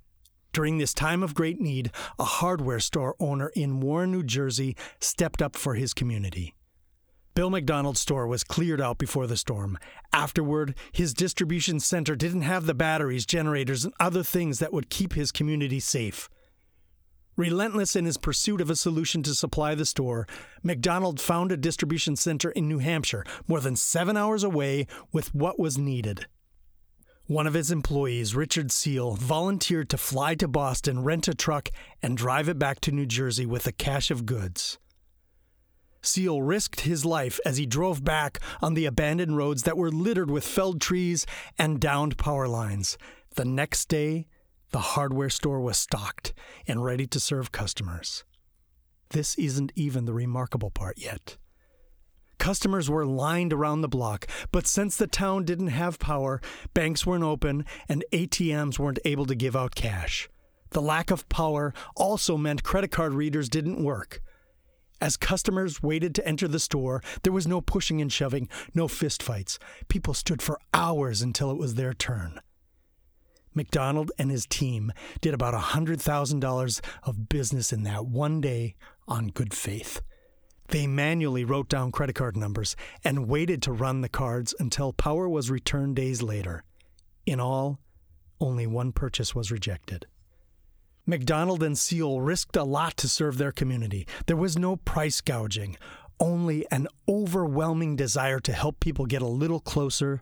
During this time of great need, a hardware store owner in Warren, New Jersey, stepped up for his community. Bill McDonald's store was cleared out before the storm. Afterward, his distribution center didn't have the batteries, generators, and other things that would keep his community safe. Relentless in his pursuit of a solution to supply the store, McDonald found a distribution center in New Hampshire, more than seven hours away, with what was needed. One of his employees, Richard Seal, volunteered to fly to Boston, rent a truck and drive it back to New Jersey with a cache of goods. Seal risked his life as he drove back on the abandoned roads that were littered with felled trees and downed power lines. The next day, the hardware store was stocked and ready to serve customers. This isn't even the remarkable part yet. Customers were lined around the block, but since the town didn't have power, banks weren't open, and ATMs weren't able to give out cash. The lack of power also meant credit card readers didn't work. As customers waited to enter the store, there was no pushing and shoving, no fistfights. People stood for hours until it was their turn. McDonald and his team did about $100,000 of business in that one day. On good faith. They manually wrote down credit card numbers and waited to run the cards until power was returned days later. In all, only one purchase was rejected. McDonald and Seal risked a lot to serve their community. There was no price gouging, only an overwhelming desire to help people get a little closer